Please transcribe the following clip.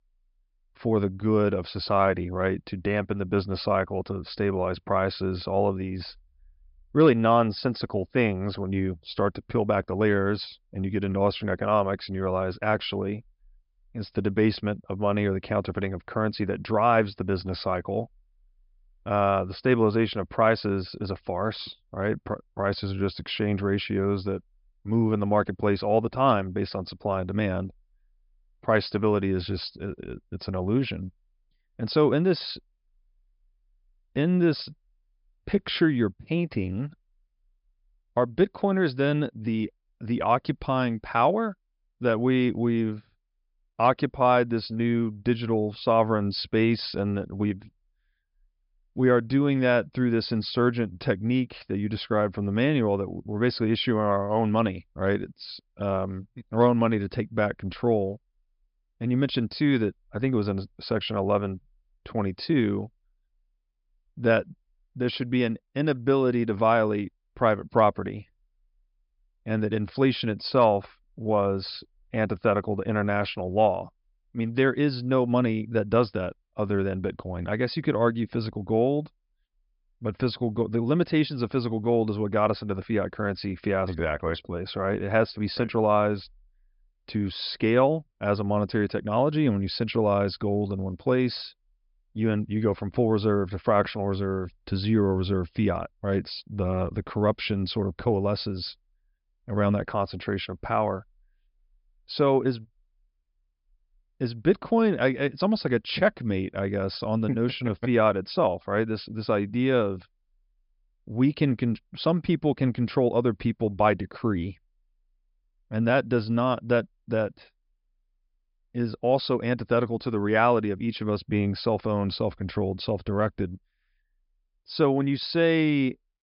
for the good of society right to dampen the business cycle to stabilize prices all of these really nonsensical things when you start to peel back the layers and you get into austrian economics and you realize actually it's the debasement of money or the counterfeiting of currency that drives the business cycle uh, the stabilization of prices is a farce right prices are just exchange ratios that move in the marketplace all the time based on supply and demand price stability is just it's an illusion and so in this in this picture you're painting, are Bitcoiners then the the occupying power that we we've occupied this new digital sovereign space and that we we are doing that through this insurgent technique that you described from the manual that we're basically issuing our own money, right? It's um, our own money to take back control. And you mentioned too that I think it was in section eleven twenty two that there should be an inability to violate private property, and that inflation itself was antithetical to international law. I mean, there is no money that does that other than Bitcoin. I guess you could argue physical gold, but physical gold, the limitations of physical gold is what got us into the fiat currency fiasco the first place, right? It has to be centralized to scale as a monetary technology. And when you centralize gold in one place, and you go from full reserve to fractional reserve to zero reserve fiat right the, the corruption sort of coalesces around that concentration of power so is is bitcoin it's almost like a checkmate i guess on the notion of fiat itself right this, this idea of we can con- some people can control other people by decree and that does not that that is also antithetical to the reality of each of us being self owned, self controlled, self directed. So when you say,